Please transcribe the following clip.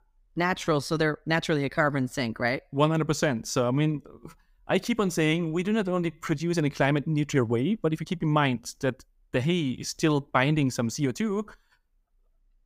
natural. So they're naturally a carbon sink, right? 100%. So, I mean, I keep on saying we do not only produce in a climate neutral way, but if you keep in mind that the hay is still binding some CO2, right.